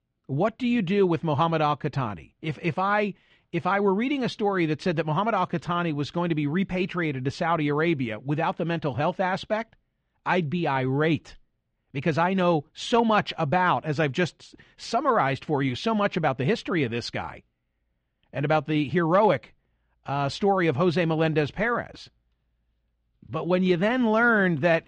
What do you do with Mohammed al khatani if, if, I, if I were reading a story that said that Mohammed al-Qahtani was going to be repatriated to Saudi Arabia without the mental health aspect, I'd be irate because i know so much about, as i've just summarized for you, so much about the history of this guy, and about the heroic uh, story of jose melendez perez. but when you then learned that